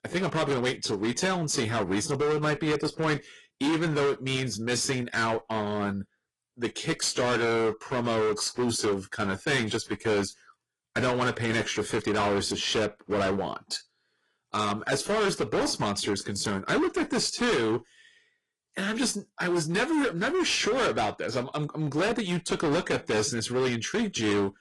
i think i'm probably gonna wait until retail and see how reasonable it might be at this point even though it means missing out on the kickstarter promo exclusive kind of thing just because i don't want to pay an extra $50 to ship what i want um, as far as the boss monster is concerned, I looked at this too, and I'm just—I was never, never sure about this. I'm, I'm, I'm glad that you took a look at this, and it's really intrigued you